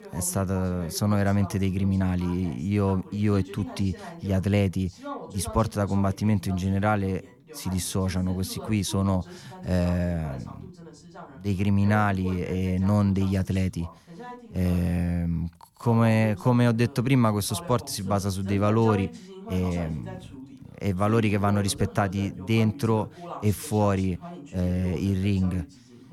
È stato, sono veramente dei criminali. Io, io e tutti gli atleti di sport da combattimento in generale si dissociano. Questi qui sono eh, dei criminali e non degli atleti. Eh, come, come ho detto prima, questo sport si basa su dei valori. E, e valori che vanno rispettati dentro e fuori eh, il ring.